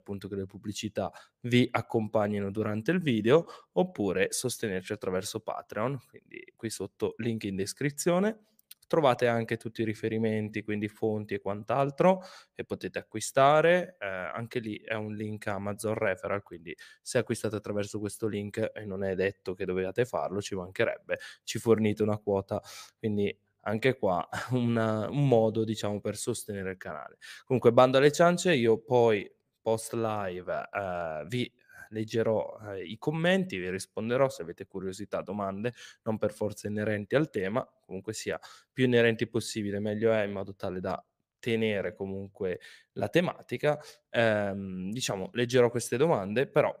che le pubblicità vi accompagnino durante il video, oppure sostenerci attraverso Patreon, quindi qui sotto link in descrizione. Trovate anche tutti i riferimenti, quindi fonti e quant'altro che potete acquistare. Eh, anche lì è un link a Amazon Referral, quindi se acquistate attraverso questo link e non è detto che dovevate farlo, ci mancherebbe, ci fornite una quota. Quindi anche qua un, un modo diciamo, per sostenere il canale. Comunque bando alle ciance, io poi post live eh, vi... Leggerò eh, i commenti, vi risponderò se avete curiosità, domande non per forza inerenti al tema, comunque sia più inerenti possibile, meglio è in modo tale da tenere comunque la tematica. Ehm, diciamo leggerò queste domande. Però,